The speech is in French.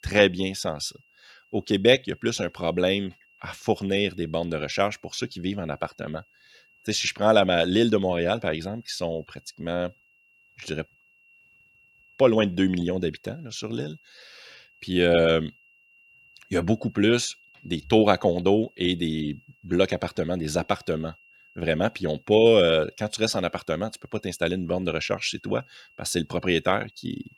très bien sans ça. Au Québec, il y a plus un problème à fournir des bandes de recherche pour ceux qui vivent en appartement. Tu sais, si je prends la, l'île de Montréal, par exemple, qui sont pratiquement, je dirais, pas loin de 2 millions d'habitants là, sur l'île. Puis euh, il y a beaucoup plus des tours à condo et des blocs appartements, des appartements. Vraiment. Puis ils ont pas. Euh, quand tu restes en appartement, tu ne peux pas t'installer une borne de recherche chez toi, parce que c'est le propriétaire qui.